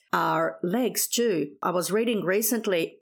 our legs too. I was reading recently